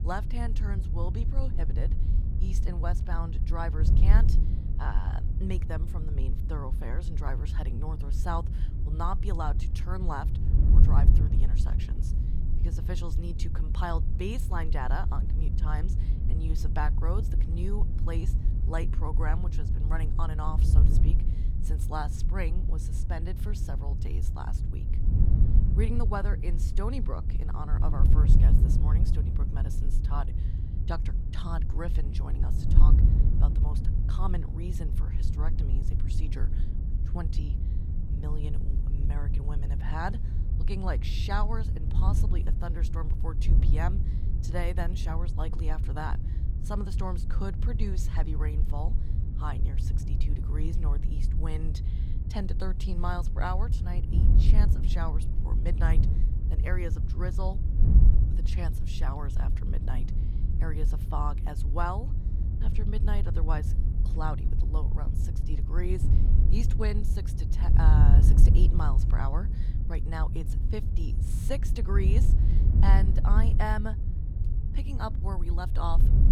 Left hand turns will be prohibited. East and westbound drivers can't uh, make them from the main thoroughfares, and drivers heading north or south will not be allowed to turn left or drive through the intersections. Because officials need to compile baseline data on commute times and use of back roads, the Canoe Place Light program, which has been running on and off, so to speak, since last spring, was suspended for several days last week reading the weather in stony brook in honor of our first guest this morning stony brook medicine's todd, dr todd griffin joining us to talk about the most common reason for hysterectomy is a procedure which 20 million american women have had looking like showers and possibly a thunderstorm before 2 p.m today then showers likely after that some of the storms could produce heavy rainfall high near 62 degrees northeast wind 10 to 13 miles per hour tonight. A chance of showers before midnight, then areas of drizzle, with a chance of showers after midnight. Areas of fog as well. After midnight, otherwise cloudy with a low around 60 degrees. East wind 6 to t- uh, 6 to 8 miles per hour. Right now it's 56 degrees, and I am picking up where we left off